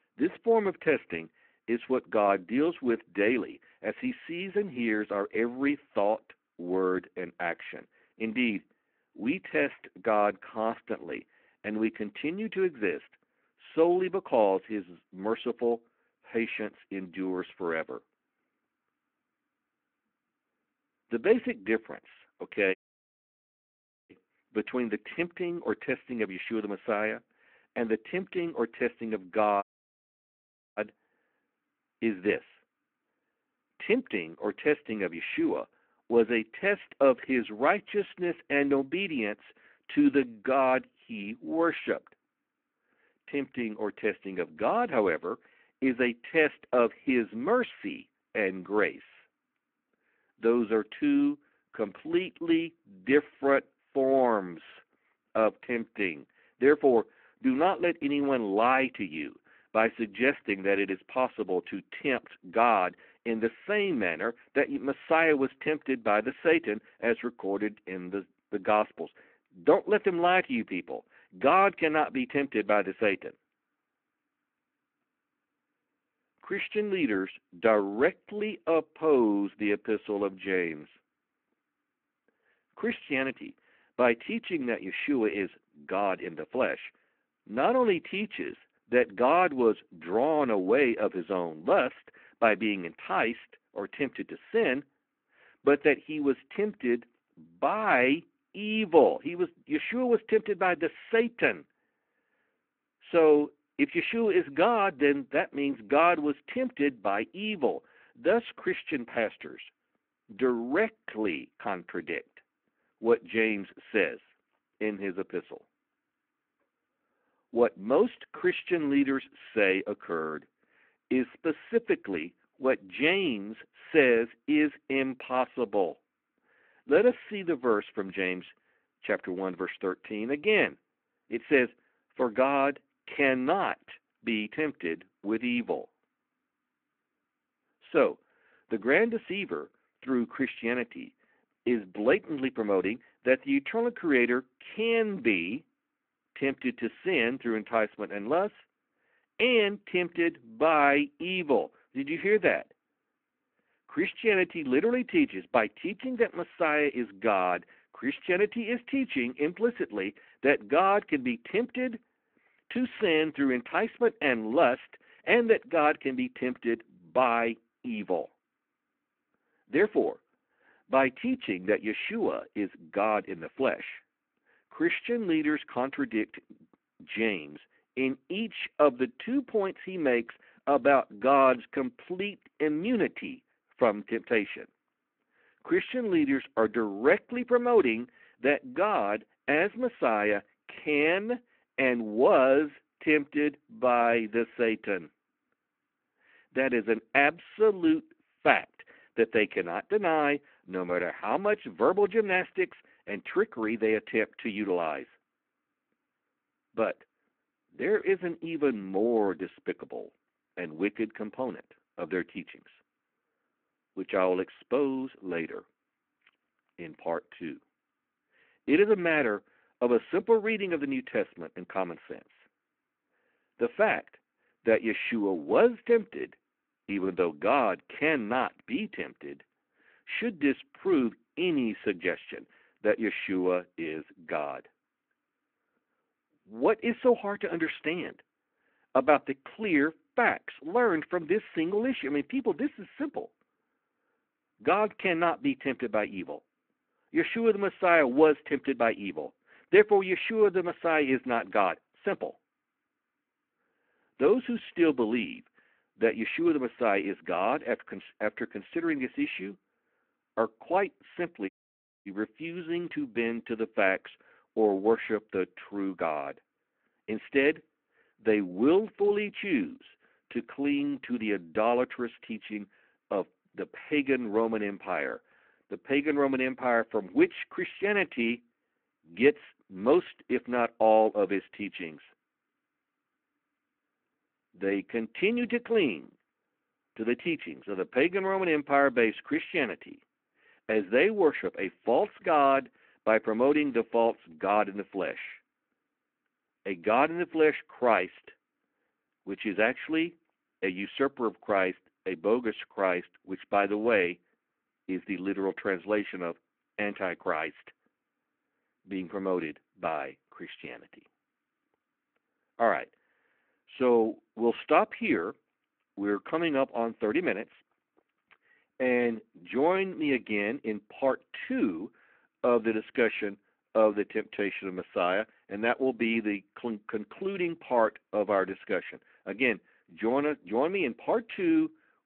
This form of testing is what God deals with daily as He sees and hears our every thought, word, and action. Indeed, we test God constantly, and we continue to exist solely because his merciful patience endures forever. The basic difference, okay, between the tempting or testing of Yeshua the Messiah and the tempting or testing of God is this. Tempting or testing of Yeshua was a test of his righteousness and obedience, to the god he worshipped tempting or testing of god however is a test of his mercy and grace those are two completely different forms of tempting therefore do not let anyone lie to you by suggesting that it is possible to tempt god in the same manner that messiah was tempted by the satan as recorded in the, the gospels. Don't let them lie to you people. God cannot be tempted by the satan. Christian leaders directly oppose the epistle of James. Christianity, by teaching that Yeshua is God in the flesh, not only teaches that God was drawn away of his own lust by being enticed or tempted to sin, but that he was tempted by evil he was yeshua was tempted by the satan so if yeshua is god then that means god was tempted by evil thus christian pastors directly contradict what james says in his epistle what most christian leaders say occurred is specifically what james says is impossible let us see the verse from James chapter 1 verse 13 again. It says, "For God cannot be tempted with evil." So, the grand deceiver through Christianity is blatantly promoting that the eternal creator can be tempted to sin through enticement and lust and tempted by evil. Did you hear that? Christianity literally teaches by teaching that Messiah is God, Christianity is teaching implicitly that God can be tempted to sin through enticement and lust, and that God can be tempted by evil. Therefore, by teaching that Yeshua is God in the flesh, Christian leaders contradict James in each of the two points he makes about God's complete immunity from temptation christian leaders are directly promoting that god as messiah can and was tempted by the satan that is an absolute fact that they cannot deny no matter how much verbal gymnastics and trickery they attempt to utilize but there is an even more despicable and wicked component of their teachings which I will expose later in part two. It is a matter of a simple reading of the New Testament and common sense. The fact that Yeshua was tempted, even though God cannot be tempted, should disprove any suggestion that Yeshua is God. What is so hard to understand about the clear facts learned from this single issue? I mean, people, this is simple. God cannot be tempted by evil. Yeshua the Messiah was tempted by evil. Therefore, Yeshua the Messiah is not God. Simple. Those who still believe that Yeshua the Messiah is God after after considering this issue are quite simply refusing to bend to the facts or worship the true God. Instead, they willfully choose to cling to the idolatrous teaching of the pagan Roman Empire, the pagan Roman Empire from which Christianity gets most, if not all, of its teachings. They continue to cling to the teachings of the pagan Roman Empire based Christianity as they worship a false God by promoting the false God in the flesh, a God in the flesh Christ, which is actually. A usurper of Christ, a bogus Christ, which, by the way, is the literal translation of Antichrist being promoted by Christianity. All right. So we'll stop here. We're coming up on 30 minutes. And join me again in part two of the discussion of the temptation of Messiah. And that will be the cl- concluding part of our discussion. Again, Join, join me in part two,